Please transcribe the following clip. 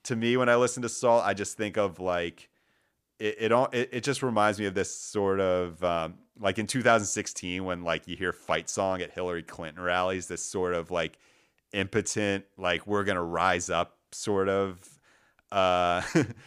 To me, when I listen to Salt, I just think of like it—it it it, it just reminds me of this sort of um, like in 2016 when like you hear fight song at Hillary Clinton rallies, this sort of like. Impotent, like we're gonna rise up, sort of, uh,